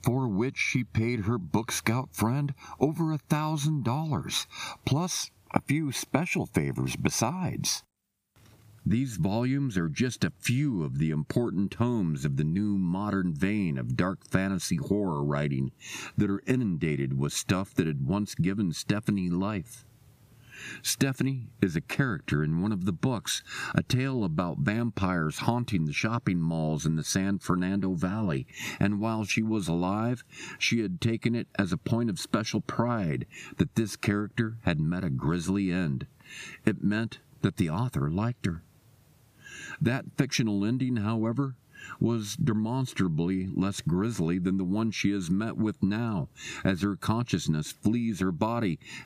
for which she paid her book scout friend over a thousand dollars, plus a few special favors besides. These volumes are just a few of the important tomes of the new modern vein of dark fantasy horror writing that are inundated with stuff that had once given Stephanie life. Stephanie is a character in one of the books, a tale about vampires haunting the shopping malls in the San Fernando Valley, and while she was alive, she had taken it as a point of special pride that this character had met a grisly end. It meant that the author liked her. That fictional ending, however, was demonstrably less grisly than the one she has met with now, as her consciousness flees her body